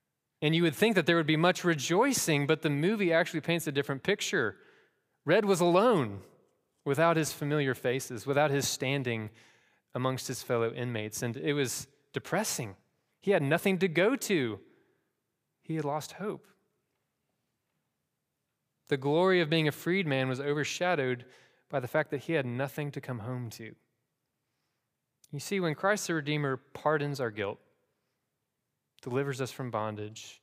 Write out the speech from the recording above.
And you would think that there would be much rejoicing, but the movie actually paints a different picture. Red was alone without his familiar faces, without his standing amongst his fellow inmates. And it was depressing. He had nothing to go to, he had lost hope. The glory of being a freedman was overshadowed by the fact that he had nothing to come home to. You see, when Christ the Redeemer pardons our guilt, delivers us from bondage,